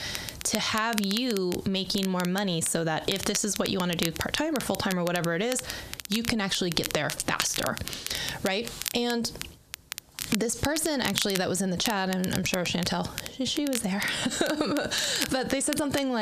to have you making more money so that if this is what you want to do part-time or full-time or whatever it is, you can actually get there faster, right? And this person actually that was in the chat, and I'm sure Chantel, she was there, but they said something